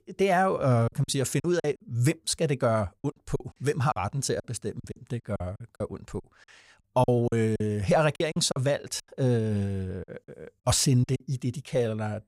Det er jo kan man sige, at finde ud af, hvem skal det gøre ondt på? Hvem har retten til at bestemme, hvem det gør, gør ondt på? Og øh, her har regeringen så valgt øh, at sende det i det, de kalder det,